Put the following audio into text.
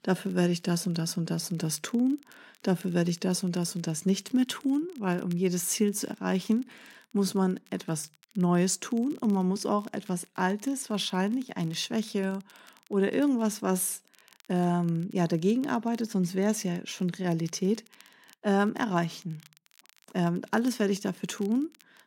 Dafür werde ich das und das und das und das tun. Dafür werde ich das und das und das nicht mehr tun, weil um jedes Ziel zu erreichen, muss man etwas Neues tun und man muss auch etwas Altes wahrscheinlich, eine Schwäche oder irgendwas, was ähm, ja dagegen arbeitet, sonst wäre es ja schon Realität ähm, erreichen. Ähm, alles werde ich dafür tun,